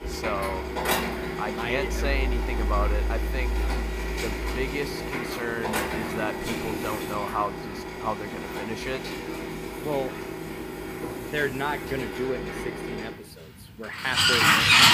so i can't I am... say anything about it i think the biggest concern is that people don't know how these how they're gonna finish it well they're not gonna do it in 16 episodes we're halfway there